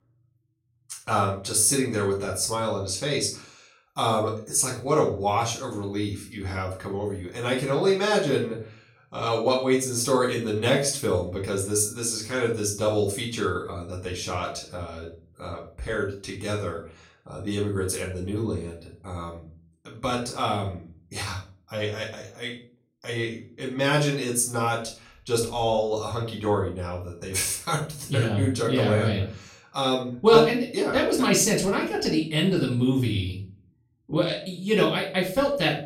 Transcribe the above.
just sitting there with that smile on his face, um, it's like what a wash of relief you have come over you. And I can only imagine uh, what waits in store in the next film because this this is kind of this double feature uh, that they shot uh uh, paired together, uh, the immigrants and the new land. Um, but, um, yeah, I, I I I imagine it's not just all hunky-dory now that they've found their yeah. new chunk yeah, of land. Right. Um, well, but, and yeah, that yeah. was my yeah. sense. When I got to the end of the movie, well, you know, I, I felt that,